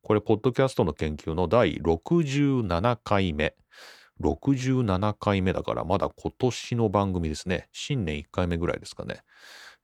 これポッドキャストの研究の第67回目。67回目だからまだ今年の番組ですね新年1回目ぐらいですかね